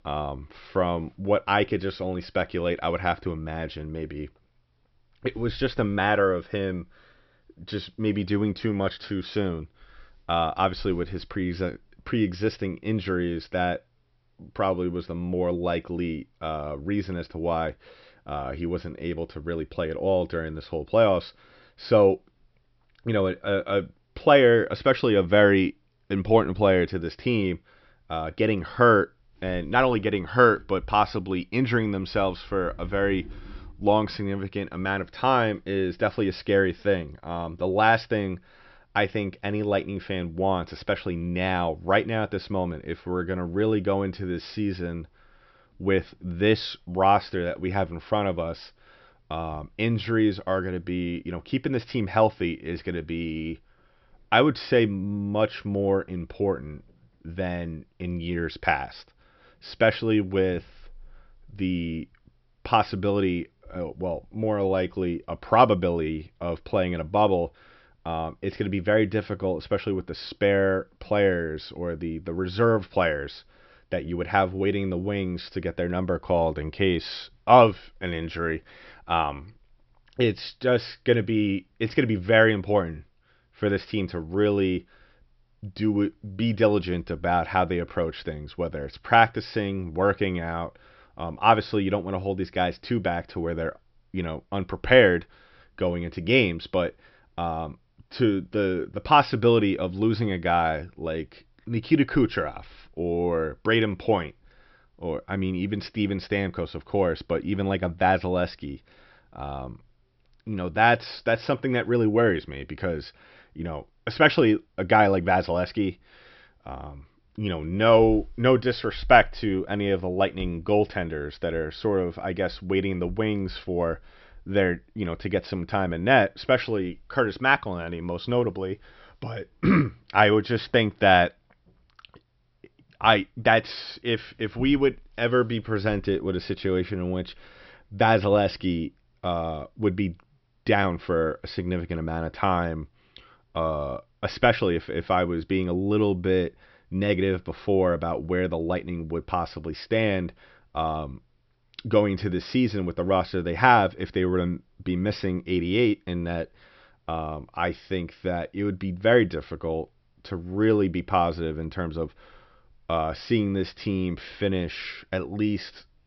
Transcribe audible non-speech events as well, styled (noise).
um, from what I could just only speculate. I would have to imagine maybe it was just a matter of him just maybe doing too much too soon. Uh, obviously, with his pre existing injuries, that probably was the more likely uh, reason as to why uh, he wasn't able to really play at all during this whole playoffs. So, you know, a, a player, especially a very important player to this team. Uh, getting hurt and not only getting hurt, but possibly injuring themselves for a very long, significant amount of time is definitely a scary thing. Um, the last thing I think any Lightning fan wants, especially now, right now at this moment, if we're going to really go into this season with this roster that we have in front of us, um, injuries are going to be, you know, keeping this team healthy is going to be, I would say, much more important. Than in years past, especially with the possibility—well, uh, more likely a probability—of playing in a bubble, um, it's going to be very difficult. Especially with the spare players or the the reserve players that you would have waiting in the wings to get their number called in case of an injury, um, it's just going to be it's going to be very important for this team to really. Do it. Be diligent about how they approach things, whether it's practicing, working out. Um, obviously, you don't want to hold these guys too back to where they're, you know, unprepared going into games. But um, to the the possibility of losing a guy like Nikita Kucherov or Braden Point, or I mean, even Steven Stamkos, of course, but even like a Vasileski, um, you know, that's that's something that really worries me because. You know, especially a guy like Vasilevsky. Um, you know, no no disrespect to any of the Lightning goaltenders that are sort of, I guess, waiting the wings for their you know to get some time in net, especially Curtis McIlhenny, most notably. But (clears throat) I would just think that I that's if if we would ever be presented with a situation in which Vasilevsky uh, would be down for a significant amount of time. Uh, especially if, if I was being a little bit negative before about where the Lightning would possibly stand um, going to this season with the roster they have, if they were to be missing 88 in that, um, I think that it would be very difficult to really be positive in terms of uh, seeing this team finish at least